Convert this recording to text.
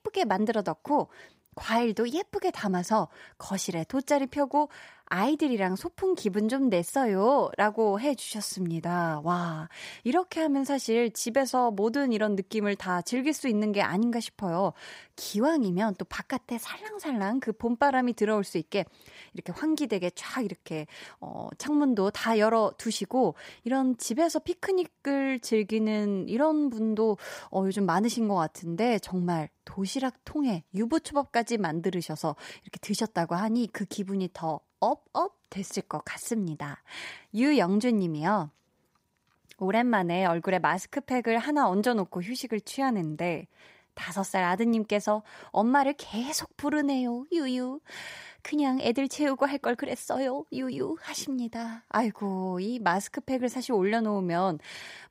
만들어 넣고 과일도 예쁘게 담아서 거실에 돗자리 펴고 아이들이랑 소풍 기분 좀 냈어요. 라고 해주셨습니다. 와. 이렇게 하면 사실 집에서 모든 이런 느낌을 다 즐길 수 있는 게 아닌가 싶어요. 기왕이면 또 바깥에 살랑살랑 그 봄바람이 들어올 수 있게 이렇게 환기되게 촥 이렇게, 어, 창문도 다 열어두시고 이런 집에서 피크닉을 즐기는 이런 분도 어, 요즘 많으신 것 같은데 정말 도시락 통에 유부초밥까지 만드으셔서 이렇게 드셨다고 하니 그 기분이 더 업업 됐을 것 같습니다. 유영주님이요 오랜만에 얼굴에 마스크팩을 하나 얹어놓고 휴식을 취하는데 다섯 살 아드님께서 엄마를 계속 부르네요. 유유 그냥 애들 채우고 할걸 그랬어요. 유유 하십니다. 아이고 이 마스크팩을 사실 올려놓으면